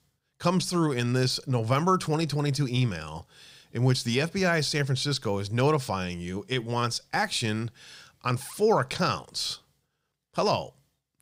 comes through in this November 2022 email, in which the FBI San Francisco is notifying you it wants action on four accounts. Hello,